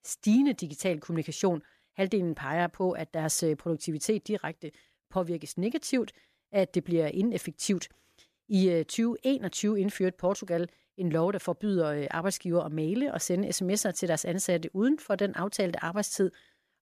stigende digital kommunikation. Halvdelen peger på, at deres produktivitet direkte påvirkes negativt, at det bliver ineffektivt. I 2021 indførte Portugal en lov, der forbyder arbejdsgiver at male og sende sms'er til deres ansatte uden for den aftalte arbejdstid,